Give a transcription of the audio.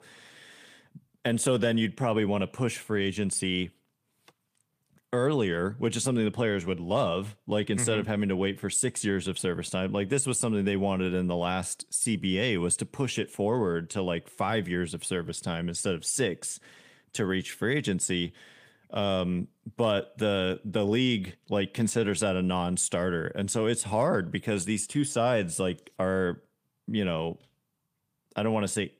and so then you'd probably want to push free agency earlier, which is something the players would love, like instead mm-hmm. of having to wait for 6 years of service time, like this was something they wanted in the last CBA was to push it forward to like 5 years of service time instead of 6 to reach free agency. Um but the the league like considers that a non-starter. And so it's hard because these two sides like are, you know, I don't want to say